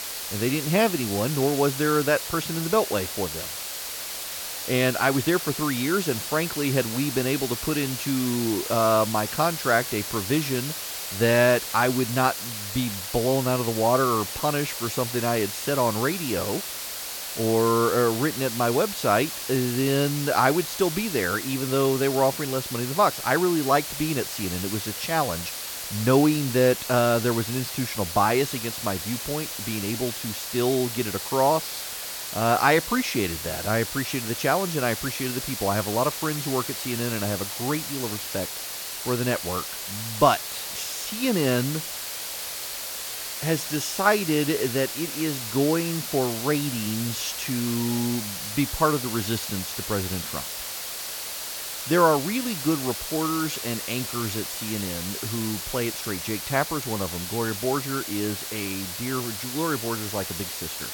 And they didn't have anyone, nor was there that person in the Beltway for them. And I was there for three years. And frankly, had we been able to put into uh, my contract a provision that I would not be blown out of the water or punished for something I had said on radio or, or written at my website, then I would still be there, even though they were offering less money than Fox. I really liked being at CNN. It was a challenge. Knowing that uh, there was an institutional bias against my viewpoint, being able to still get it across. Uh, I appreciated that. I appreciated the challenge and I appreciated the people. I have a lot of friends who work at CNN and I have a great deal of respect for the network. But CNN has decided that it is going for ratings to be part of the resistance to President Trump. There are really good reporters and anchors at CNN who play it straight. Jake Tapper is one of them. Gloria Borger is a dear. Gloria Borger is like a big sister.